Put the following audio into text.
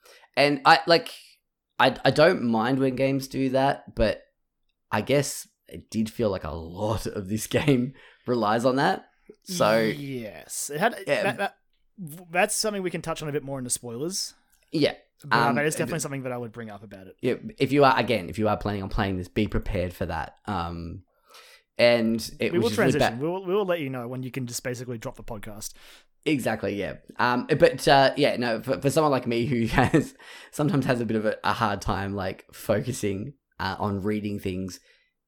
and I like I I don't mind when games do that, but I guess it did feel like a lot of this game relies on that. So yes. It had yeah, that, that, that's something we can touch on a bit more in the spoilers. Yeah, But um, it's definitely it, something that I would bring up about it. Yeah. If you are again, if you are planning on playing this, be prepared for that. Um, And it we, will really we will transition. We will let you know when you can just basically drop the podcast. Exactly. Yeah. Um. But uh, yeah. No. For, for someone like me who has sometimes has a bit of a, a hard time like focusing uh, on reading things,